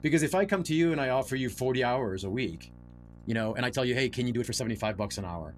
Because if I come to you and I offer you forty hours a week, you know, and I tell you, hey, can you do it for 75 bucks an hour?